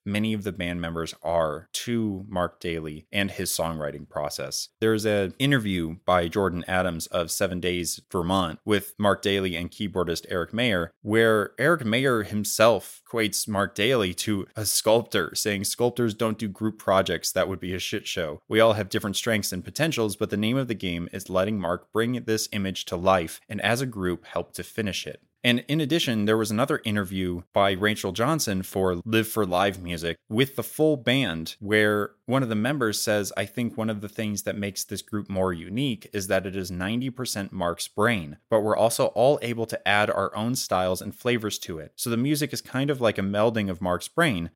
many of the band members are to Mark Daly and his songwriting process. There's an interview by Jordan Adams of Seven Days Vermont with Mark Daly and keyboardist Eric Mayer, where Eric Mayer himself quates mark daly to a sculptor saying sculptors don't do group projects that would be a shit show we all have different strengths and potentials but the name of the game is letting mark bring this image to life and as a group help to finish it and in addition, there was another interview by Rachel Johnson for Live for Live Music with the full band, where one of the members says, I think one of the things that makes this group more unique is that it is 90% Mark's brain, but we're also all able to add our own styles and flavors to it. So the music is kind of like a melding of Mark's brain